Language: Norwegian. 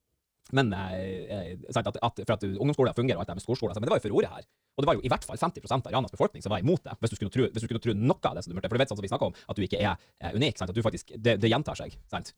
men, eh, eh, sent, at, at for at ungdomsskoler fungerer og alt det der med skoleskoler og sånt, men det var jo forordet her. Og det var jo i hvert fall 50 av Ranas befolkning som var imot det. Hvis du skulle tro noe av det. Som du for du vet, sånn som vi snakker om, at du ikke er eh, unik. Sent, at du faktisk, Det, det gjentar seg, sant.